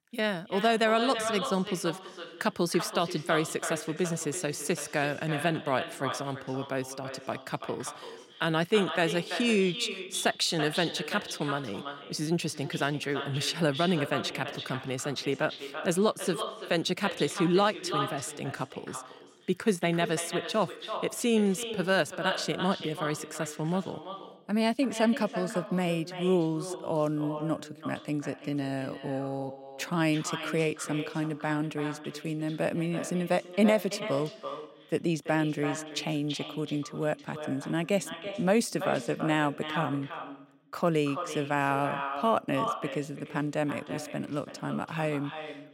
Yeah. Although there are lots of examples of couples who've started very successful businesses. So, Cisco and Eventbrite, for example, were both started by couples. And I think there's a huge section of venture capital money, which is interesting because Andrew and Michelle are running a venture capital company essentially, but there's lots of venture capitalists who like to invest in couples because they never switch off. It seems perverse, but actually, it might be a very successful model. I mean, I think some couples have made rules on not talking about things at dinner or trying to create some kind of boundaries between them. But I mean, it's in- inevitable. That these boundaries change according to work patterns. And I guess most of us have now become colleagues of our partners because of the pandemic. We spent a lot of time at home.